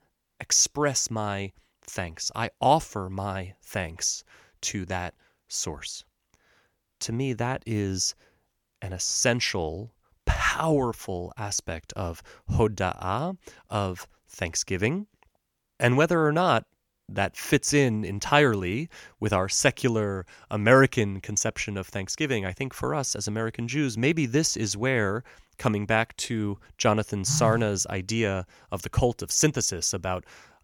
express my thanks i offer my thanks to that source to me that is an essential powerful aspect of hoda'a of thanksgiving and whether or not that fits in entirely with our secular American conception of Thanksgiving, I think for us as American Jews, maybe this is where, coming back to Jonathan Sarna's idea of the cult of synthesis about